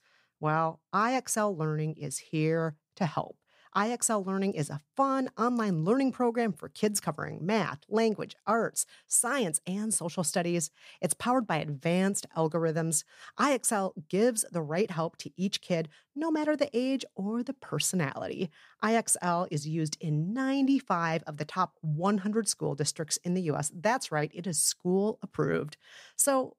Well, IXL Learning is here to help. IXL Learning is a fun online learning program for kids covering math, language, arts, science, and social studies. It's powered by advanced algorithms. IXL gives the right help to each kid, no matter the age or the personality. IXL is used in 95 of the top 100 school districts in the U.S. That's right, it is school approved. So